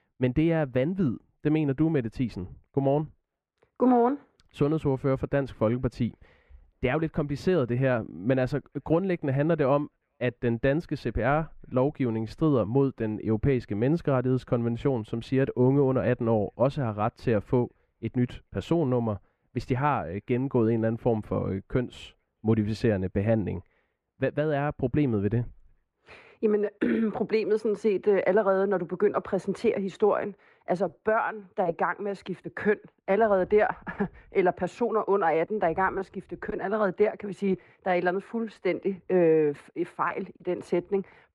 Men det er vanvittigt, det mener du, Mette God Godmorgen. Godmorgen. Sundhedsordfører for Dansk Folkeparti. Det er jo lidt kompliceret, det her, men altså grundlæggende handler det om, at den danske CPR-lovgivning strider mod den europæiske menneskerettighedskonvention, som siger, at unge under 18 år også har ret til at få et nyt personnummer, hvis de har gennemgået en eller anden form for kønsmodificerende behandling. H- hvad er problemet ved det? Jamen, problemet sådan set allerede, når du begynder at præsentere historien, altså børn, der er i gang med at skifte køn allerede der, eller personer under 18, der er i gang med at skifte køn allerede der, kan vi sige, der er et eller andet fuldstændig øh, fejl i den sætning.